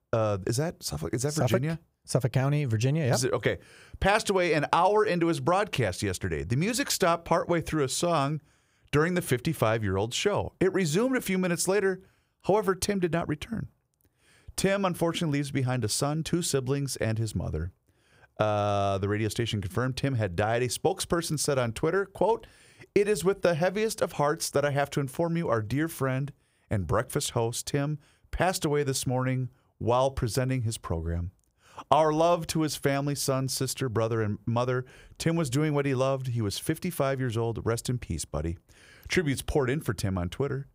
that Suffolk? Is that Suffolk? Virginia? Suffolk County, Virginia, yeah. Okay. Passed away an hour into his broadcast yesterday. The music stopped partway through a song during the 55 year old show. It resumed a few minutes later. However, Tim did not return. Tim unfortunately leaves behind a son, two siblings, and his mother. Uh, the radio station confirmed tim had died a spokesperson said on twitter quote it is with the heaviest of hearts that i have to inform you our dear friend and breakfast host tim passed away this morning while presenting his program our love to his family son sister brother and mother tim was doing what he loved he was 55 years old rest in peace buddy tributes poured in for tim on twitter